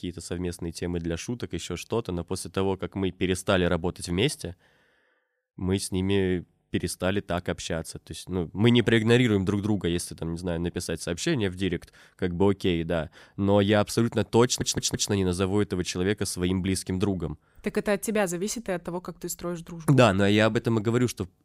совместные темы для шуток, еще что-то, но после того, как мы перестали работать вместе, мы с ними перестали так общаться, то есть, ну, мы не проигнорируем друг друга, если, там, не знаю, написать сообщение в директ, как бы окей, да, но я абсолютно точно не назову этого человека своим близким другом. Так это от тебя зависит и от того, как ты строишь дружбу. Да, но я об этом и говорю, что